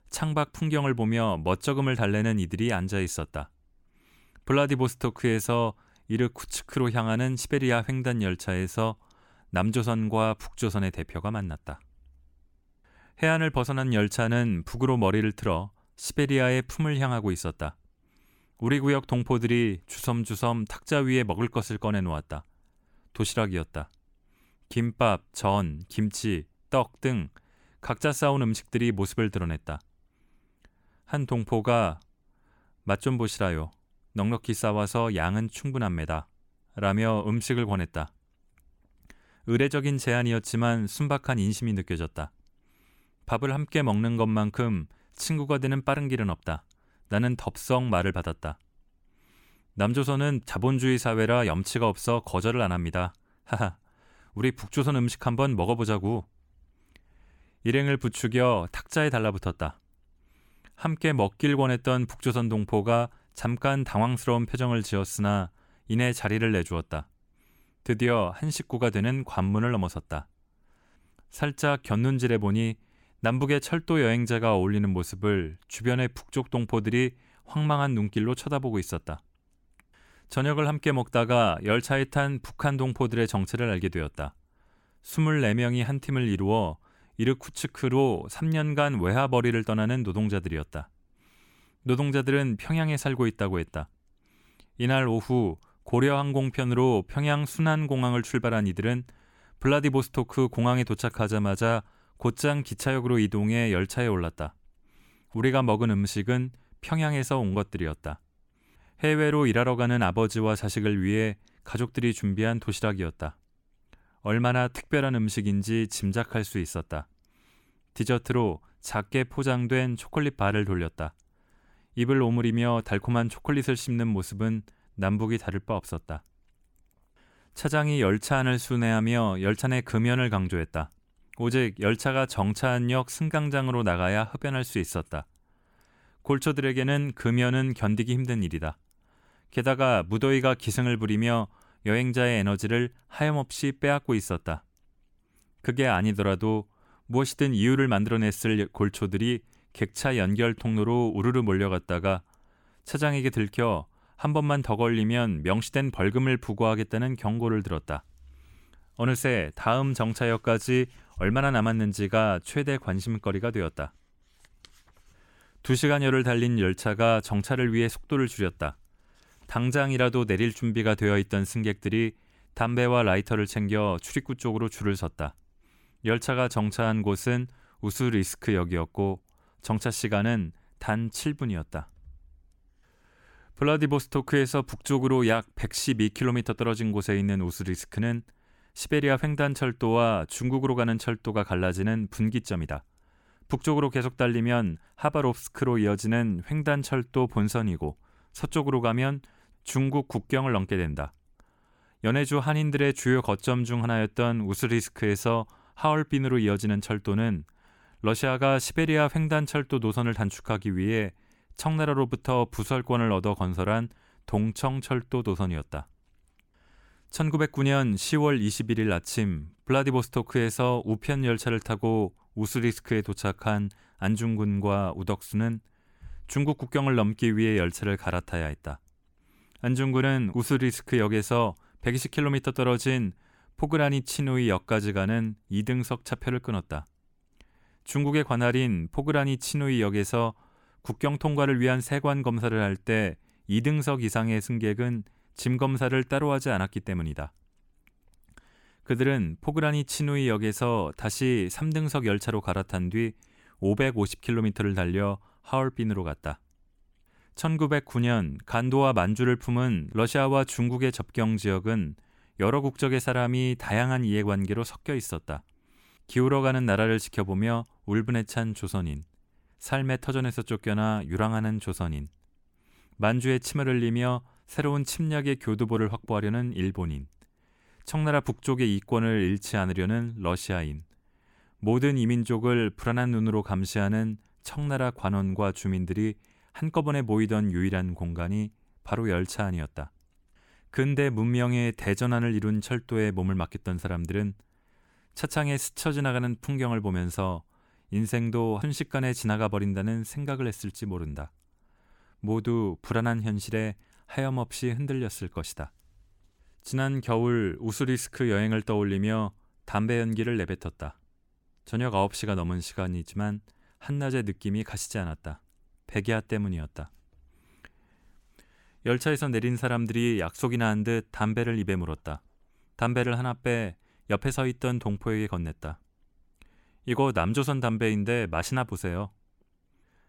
창밖 풍경을 보며 멋쩍음을 달래는 이들이 앉아 있었다. 블라디보스토크에서 이르쿠츠크로 향하는 시베리아 횡단 열차에서 남조선과 북조선의 대표가 만났다. 해안을 벗어난 열차는 북으로 머리를 틀어 시베리아의 품을 향하고 있었다. 우리 구역 동포들이 주섬주섬 탁자 위에 먹을 것을 꺼내놓았다. 도시락이었다. 김밥, 전, 김치, 떡등 각자 싸온 음식들이 모습을 드러냈다. 한 동포가 맛좀 보시라요. 넉넉히 싸와서 양은 충분합니다. 라며 음식을 권했다. 의례적인 제안이었지만 순박한 인심이 느껴졌다. 밥을 함께 먹는 것만큼 친구가 되는 빠른 길은 없다. 나는 덥석 말을 받았다. 남조선은 자본주의 사회라 염치가 없어 거절을 안 합니다. 하하 우리 북조선 음식 한번 먹어보자고. 일행을 부추겨 탁자에 달라붙었다. 함께 먹길 권했던 북조선 동포가 잠깐 당황스러운 표정을 지었으나 이내 자리를 내주었다. 드디어 한 식구가 되는 관문을 넘어섰다. 살짝 견눈질해 보니 남북의 철도 여행자가 어울리는 모습을 주변의 북쪽 동포들이 황망한 눈길로 쳐다보고 있었다. 저녁을 함께 먹다가 열차에 탄 북한 동포들의 정체를 알게 되었다. 24명이 한 팀을 이루어 이르쿠츠크로 3년간 외화벌이를 떠나는 노동자들이었다. 노동자들은 평양에 살고 있다고 했다. 이날 오후 고려항공편으로 평양순안공항을 출발한 이들은 블라디보스토크 공항에 도착하자마자 곧장 기차역으로 이동해 열차에 올랐다. 우리가 먹은 음식은 평양에서 온 것들이었다. 해외로 일하러 가는 아버지와 자식을 위해 가족들이 준비한 도시락이었다. 얼마나 특별한 음식인지 짐작할 수 있었다. 디저트로 작게 포장된 초콜릿 바를 돌렸다. 입을 오므리며 달콤한 초콜릿을 씹는 모습은 남북이 다를 바 없었다. 차장이 열차 안을 순회하며 열차 내 금연을 강조했다. 오직 열차가 정차 한역 승강장으로 나가야 흡연할 수 있었다. 골초들에게는 금연은 견디기 힘든 일이다. 게다가 무더위가 기승을 부리며 여행자의 에너지를 하염없이 빼앗고 있었다. 그게 아니더라도 무엇이든 이유를 만들어냈을 골초들이 객차 연결 통로로 우르르 몰려갔다가 차장에게 들켜 한 번만 더 걸리면 명시된 벌금을 부과하겠다는 경고를 들었다. 어느새 다음 정차역까지 얼마나 남았는지가 최대 관심거리가 되었다. 2시간 열을 달린 열차가 정차를 위해 속도를 줄였다. 당장이라도 내릴 준비가 되어 있던 승객들이 담배와 라이터를 챙겨 출입구 쪽으로 줄을 섰다. 열차가 정차한 곳은 우수리스크역이었고 정차 시간은 단 7분이었다. 블라디보스토크에서 북쪽으로 약 112km 떨어진 곳에 있는 우스리스크는 시베리아 횡단 철도와 중국으로 가는 철도가 갈라지는 분기점이다. 북쪽으로 계속 달리면 하바롭스크로 이어지는 횡단 철도 본선이고 서쪽으로 가면 중국 국경을 넘게 된다. 연해주 한인들의 주요 거점 중 하나였던 우스리스크에서 하얼빈으로 이어지는 철도는 러시아가 시베리아 횡단철도 노선을 단축하기 위해 청나라로부터 부설권을 얻어 건설한 동청철도 노선이었다. 1909년 10월 21일 아침 블라디보스토크에서 우편열차를 타고 우스리스크에 도착한 안중근과 우덕수는 중국 국경을 넘기 위해 열차를 갈아타야 했다. 안중근은 우스리스크 역에서 120km 떨어진 포그라니치노이 역까지 가는 이등석 차표를 끊었다. 중국의 관할인 포그라니 친우이 역에서 국경 통과를 위한 세관 검사를 할때 2등석 이상의 승객은 짐 검사를 따로 하지 않았기 때문이다. 그들은 포그라니 친우이 역에서 다시 3등석 열차로 갈아탄 뒤 550km를 달려 하얼빈으로 갔다. 1909년 간도와 만주를 품은 러시아와 중국의 접경 지역은 여러 국적의 사람이 다양한 이해관계로 섞여 있었다. 기울어가는 나라를 지켜보며 울분에 찬 조선인, 삶의 터전에서 쫓겨나 유랑하는 조선인, 만주의 침을 흘리며 새로운 침략의 교두보를 확보하려는 일본인, 청나라 북쪽의 이권을 잃지 않으려는 러시아인, 모든 이민족을 불안한 눈으로 감시하는 청나라 관원과 주민들이 한꺼번에 모이던 유일한 공간이 바로 열차안이었다. 근대 문명의 대전환을 이룬 철도에 몸을 맡겼던 사람들은. 차창에 스쳐 지나가는 풍경을 보면서 인생도 한순간에 지나가 버린다는 생각을 했을지 모른다. 모두 불안한 현실에 하염없이 흔들렸을 것이다. 지난 겨울 우수리스크 여행을 떠올리며 담배 연기를 내뱉었다. 저녁 9시가 넘은 시간이지만 한낮의 느낌이 가시지 않았다. 백야 때문이었다. 열차에서 내린 사람들이 약속이나 한듯 담배를 입에 물었다. 담배를 하나 빼 옆에서 있던 동포에게 건넸다. 이거 남조선 담배인데 맛이나 보세요.